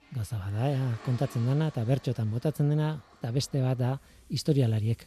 Goza bada ja, kontatzen dana eta bertxotan botatzen dena eta beste bat da historialariek